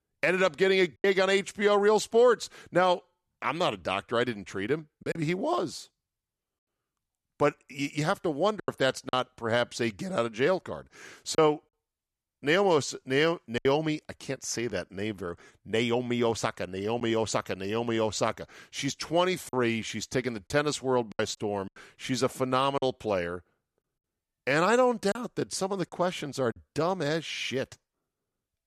Ended up getting a gig on HBO Real Sports. Now, I'm not a doctor. I didn't treat him. Maybe he was. But you have to wonder if that's not perhaps a get-out-of-jail card. So Naomi, Naomi, I can't say that name. Verb. Naomi Osaka, Naomi Osaka, Naomi Osaka. She's 23. She's taken the tennis world by storm. She's a phenomenal player. And I don't doubt that some of the questions are dumb as shit.